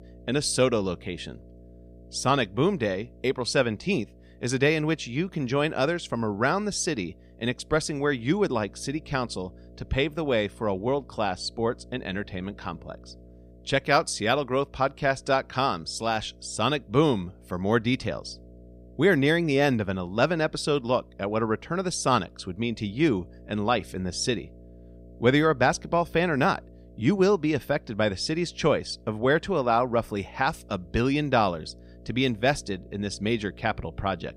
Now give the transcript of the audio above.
and a soto location sonic boom day april 17th is a day in which you can join others from around the city in expressing where you would like city council to pave the way for a world-class sports and entertainment complex check out seattlegrowthpodcast.com slash sonicboom for more details we are nearing the end of an 11 episode look at what a return of the Sonics would mean to you and life in this city. Whether you're a basketball fan or not, you will be affected by the city's choice of where to allow roughly half a billion dollars to be invested in this major capital